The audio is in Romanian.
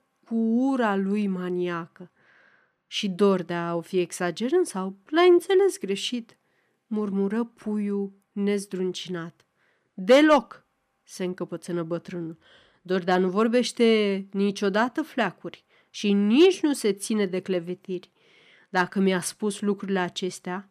cu ura lui maniacă. Și dor de a o fi exagerând sau l înțeles greșit, murmură puiul nezdruncinat. Deloc, se încăpățână bătrânul. Dor de a nu vorbește niciodată fleacuri și nici nu se ține de clevetiri. Dacă mi-a spus lucrurile acestea,